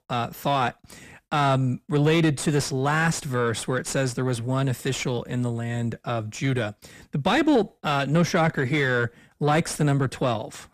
uh, thought um related to this last verse, where it says there was one official in the land of Judah. The Bible, uh, no shocker here, likes the number twelve,